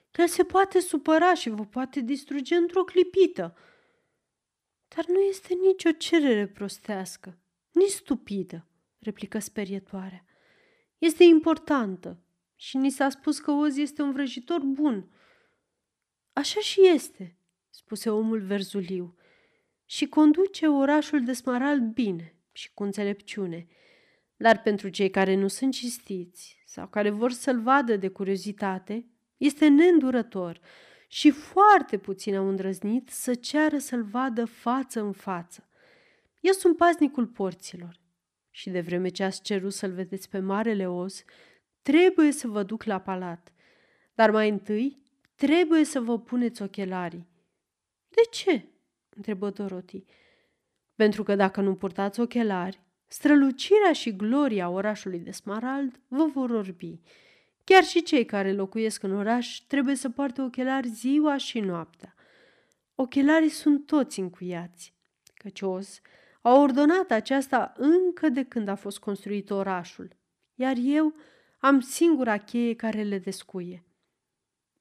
el se poate supăra și vă poate distruge într-o clipită. Dar nu este nicio cerere prostească, nici stupidă, replică sperietoarea. Este importantă, și ni s-a spus că Oz este un vrăjitor bun. Așa și este, spuse omul verzuliu, și conduce orașul desmaral bine și cu înțelepciune. Dar pentru cei care nu sunt cistiți sau care vor să-l vadă de curiozitate, este neîndurător și foarte puțin au îndrăznit să ceară să-l vadă față în față. Eu sunt paznicul porților, și de vreme ce ați cerut să-l vedeți pe Marele Oz trebuie să vă duc la palat, dar mai întâi trebuie să vă puneți ochelarii. De ce? întrebă Dorotii. Pentru că dacă nu purtați ochelari, strălucirea și gloria orașului de Smarald vă vor orbi. Chiar și cei care locuiesc în oraș trebuie să poartă ochelari ziua și noaptea. Ochelarii sunt toți încuiați. Căcios a ordonat aceasta încă de când a fost construit orașul, iar eu am singura cheie care le descuie.